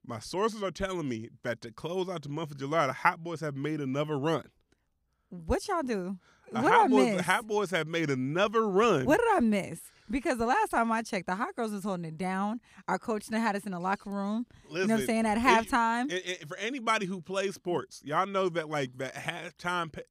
My sources are telling me that to close out the month of July, the hot boys have made another run. what y'all do the hot I boys, miss? the hot boys have made another run What did I miss? Because the last time I checked, the hot girls was holding it down. Our coach now had us in the locker room. Listen, you know what I'm saying at halftime. It, it, it, for anybody who plays sports, y'all know that like that halftime, pep,